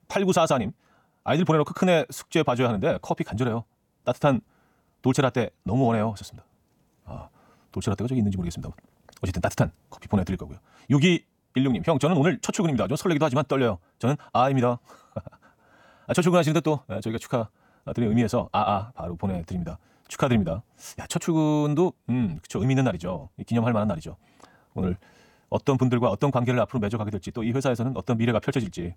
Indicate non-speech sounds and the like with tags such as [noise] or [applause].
팔구4 4님 아이들 보내놓고 큰애 숙제 봐줘야 하는데 커피 간절해요. 따뜻한 돌체라떼 너무 원해요. 하셨습니다. 아 돌체라떼가 저기 있는지 모르겠습니다. 어쨌든 따뜻한 커피 보내드릴 거고요. 여기 16님, 형 저는 오늘 첫 출근입니다. 좀 설레기도 하지만 떨려요. 저는 아입니다. 아, [laughs] 첫 출근하시는데 또 저희가 축하 드리 의미에서 아아 바로 보내드립니다. 축하드립니다. 야, 첫 출근도 음 그쵸 의미 있는 날이죠. 기념할 만한 날이죠. 오늘 어떤 분들과 어떤 관계를 앞으로 맺어가게 될지 또이 회사에서는 어떤 미래가 펼쳐질지.